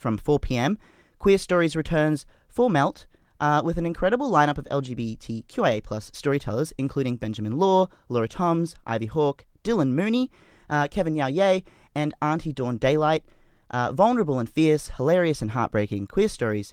from 4 pm. Queer Stories returns for Melt. Uh, with an incredible lineup of LGBTQIA+ storytellers, including Benjamin Law, Laura Toms, Ivy Hawk, Dylan Mooney, uh, Kevin Ye, and Auntie Dawn Daylight, uh, vulnerable and fierce, hilarious and heartbreaking queer stories